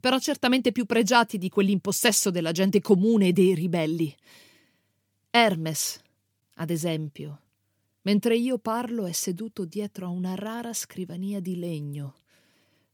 però certamente più pregiati di quelli in possesso della gente comune e dei ribelli. Hermes, ad esempio, mentre io parlo, è seduto dietro a una rara scrivania di legno.